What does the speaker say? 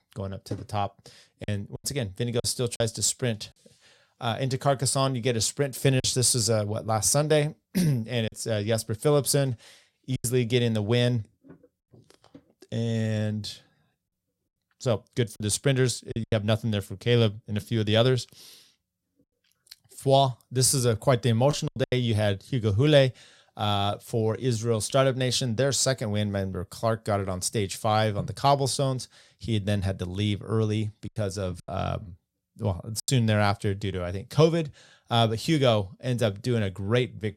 going up to the top. And once again, Vinego still tries to sprint uh, into Carcassonne. You get a sprint finish. This is uh what last Sunday, and it's uh, jasper phillipson easily getting the win. And so, good for the sprinters. You have nothing there for Caleb and a few of the others. foie This is a quite the emotional day. You had Hugo Hule. Uh, for Israel startup nation. Their second win member Clark got it on stage five on the cobblestones. He had then had to leave early because of um well, soon thereafter due to I think COVID. Uh but Hugo ends up doing a great